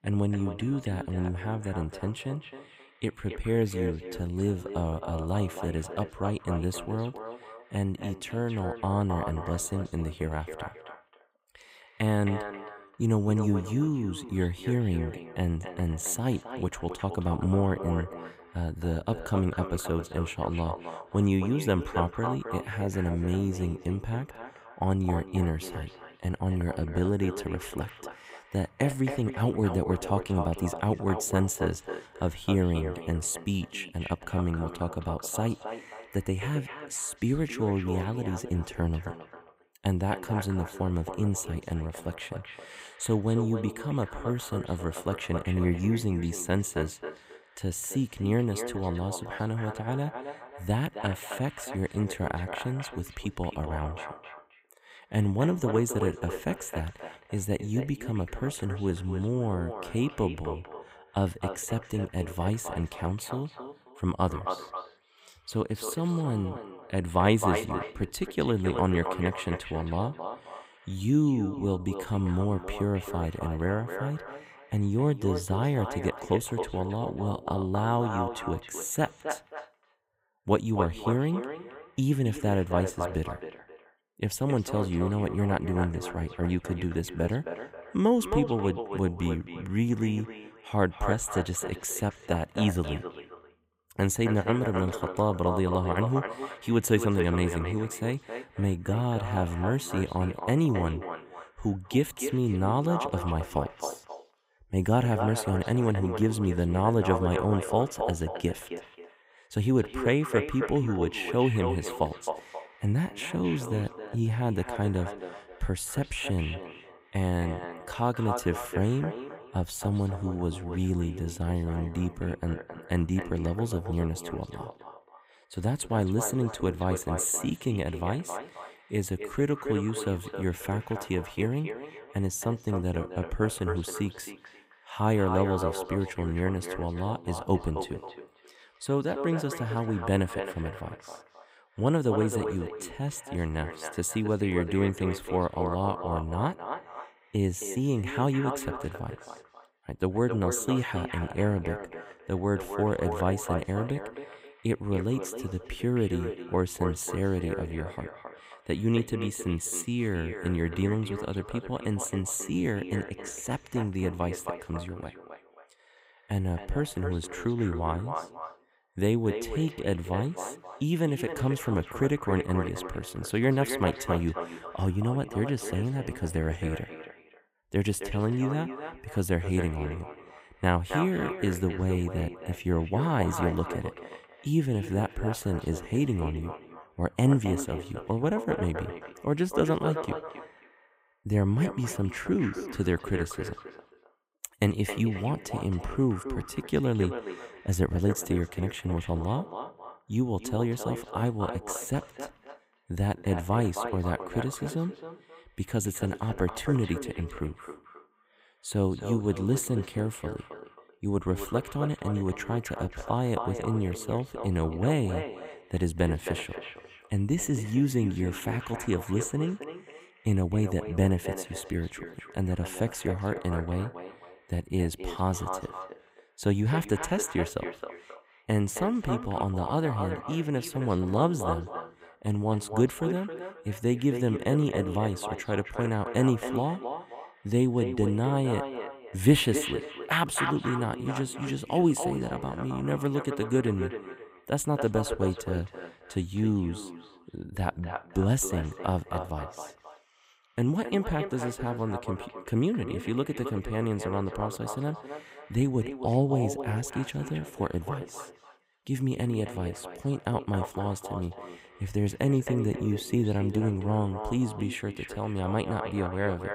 and when you do that and when you have that intention it prepares you to live a, a life that is upright in this world and eternal honour and blessing in the hereafter and you know, when you use your hearing and, and sight, which we'll talk about more in uh, the upcoming episodes, inshallah, when you use them properly, it has an amazing impact on your inner sight and on your ability to reflect. That everything outward that we're talking about, these outward senses of hearing and speech, and upcoming, we'll talk about sight, that they have spiritual realities internally. And that comes in the form of insight and reflection. So, when you become a person of reflection and you're using these senses to seek nearness to Allah subhanahu wa ta'ala, that affects your interactions with people around you. And one of the ways that it affects that is that you become a person who is more capable of accepting advice and counsel from others. So, if someone Advises you, particularly on your connection to Allah, you will become more purified and rarefied. And your desire to get closer to Allah will allow you to accept what you are hearing, even if that advice is bitter. If someone tells you, you know what, you're not doing this right, or you could do this better, most people would, would be really hard pressed to just accept that easily. And Sayyidina Umar ibn al Khattab, radiallahu anhu, he would say something amazing. He would say, May God have mercy on anyone who gifts me knowledge of my faults. May God have mercy on anyone who gives me the knowledge of my own faults as a gift. So he would pray for people who would show him his faults. And that shows that he had the kind of perception and cognitive frame of someone who was really desiring deeper and and deeper levels of nearness to Allah. So that's why listening to advice and seeking advice is a critical use of your faculty of hearing and is something that a, a person who seeks higher levels of spiritual nearness to Allah is open to. So that brings us to how we benefit from advice. One of the ways that you test your nafs to see whether you're doing things for Allah or not is seeing how you accept advice. Right? The word nasiha in Arabic the word for advice in Arabic, it relates to the purity or sincerity of your heart. That you need to be sincere in your dealings with other people and sincere in accepting the advice that comes your way. And a person who is truly wise, they would take advice even if it comes from a critic or an envious person. So your nafs might tell you, oh, you know what? They're just saying that because they're a hater. They're just telling you that because they're hating on you. Now, here is the way that if you're wise, you'll look at it. Even if that person is hating on you or envious of you or whatever it may be, or just doesn't like you, there might be some truth to their criticism. And if you want to improve, particularly as it relates to your connection with Allah, you will tell yourself, I will accept that advice or that criticism because it's an opportunity to improve. So, you would listen carefully. You would reflect on it and you would try to apply it within yourself in a way that is beneficial. And this is using your faculty of listening in a way that benefits you spiritually and that affects your heart in a way that is positive. So, you have to test yourself. And some people, on the other hand, even if someone loves them and wants good for them, if they give them any advice or try to point out any flaw, they would deny it viciously. Absolutely not. You just, you just always say that about me. You never look at the good in me. That's not the best way to, to use that blessing of advice. And what impact does this have on the com- community? If you look at the companions around the Prophet they would always ask each other for advice. Give me any advice. Point out my flaws to me. If there's anything that you see that I'm doing wrong, please be sure to tell me. I might not be aware of